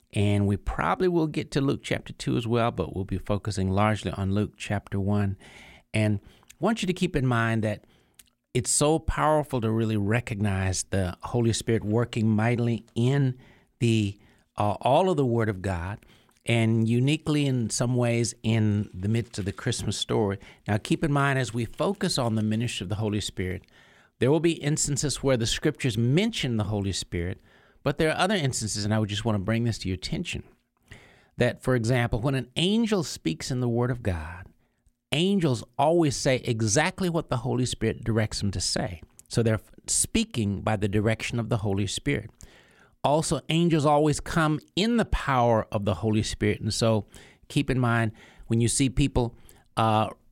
And we probably will get to Luke chapter 2 as well, but we'll be focusing largely on Luke chapter 1. And I want you to keep in mind that it's so powerful to really recognize the Holy Spirit working mightily in the uh, all of the Word of God, and uniquely in some ways in the midst of the Christmas story. Now, keep in mind as we focus on the ministry of the Holy Spirit, there will be instances where the Scriptures mention the Holy Spirit, but there are other instances, and I would just want to bring this to your attention. That, for example, when an angel speaks in the Word of God. Angels always say exactly what the Holy Spirit directs them to say. So they're speaking by the direction of the Holy Spirit. Also, angels always come in the power of the Holy Spirit. And so keep in mind when you see people, uh,